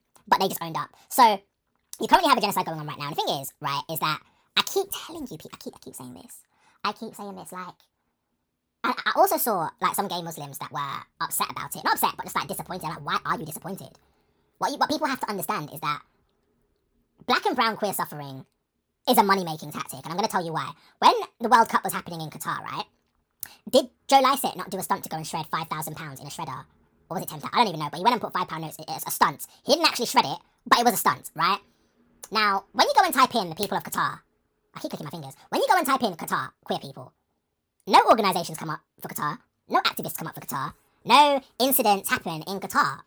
but they just owned up so you currently have a genocide going on right now and the thing is right is that i keep telling you Pete, I keep i keep saying this i keep saying this like and I, I also saw like some gay muslims that were Upset about it, not upset, but just like disappointed. I'm like, why are you disappointed? What you, what people have to understand is that black and brown queer suffering is a money making tactic, and I'm going to tell you why. When the World Cup was happening in Qatar, right? Did Joe Lycett not do a stunt to go and shred five thousand pounds in a shredder? or was it 10,000? i don't even know. but he went and put five pound notes as a stunt. he didn't actually shred it, but it was a stunt, right? now, when you go and type in the people of qatar, i keep clicking my fingers. when you go and type in qatar, queer people. no organizations come up for qatar. no activists come up for qatar. no incidents happen in qatar,